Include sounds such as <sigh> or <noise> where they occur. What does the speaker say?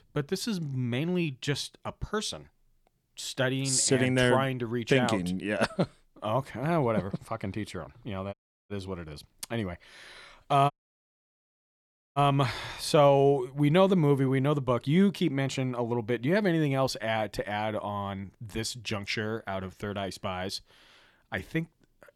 but this is mainly just a person studying, sitting and there trying to reach thinking, out. Thinking, yeah. <laughs> okay, whatever. <laughs> fucking teach your own. You know, that is what it is. Anyway. Um, so we know the movie, we know the book. You keep mentioning a little bit. Do you have anything else add to add on this juncture out of Third Eye Spies? I think